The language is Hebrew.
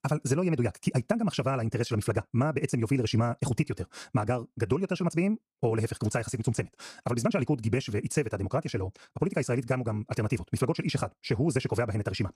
אבל זה לא יהיה מדויק, כי הייתה גם מחשבה על האינטרס של המפלגה, מה בעצם יוביל לרשימה איכותית יותר, מאגר גדול יותר של מצביעים? או להפך קבוצה יחסית מצומצמת. אבל בזמן שהליכוד גיבש ועיצב את הדמוקרטיה שלו, בפוליטיקה הישראלית גם הוא גם אלטרנטיבות. מפלגות של איש אחד, שהוא זה שקובע בהן את הרשימה.